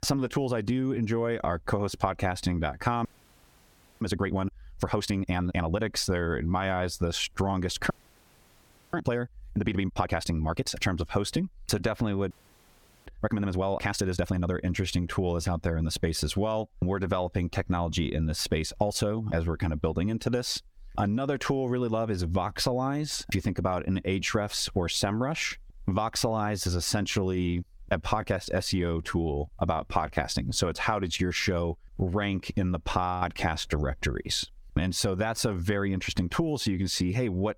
some of the tools i do enjoy are co-hostpodcasting.com is a great one for hosting and analytics they're in my eyes the strongest current player the B2B podcasting markets in terms of hosting. So, definitely would recommend them as well. Casted is definitely another interesting tool is out there in the space as well. We're developing technology in this space also as we're kind of building into this. Another tool I really love is Voxelize. If you think about an Ahrefs or SEMrush, Voxelize is essentially a podcast SEO tool about podcasting. So, it's how does your show rank in the podcast directories? And so that's a very interesting tool. So you can see, Hey, what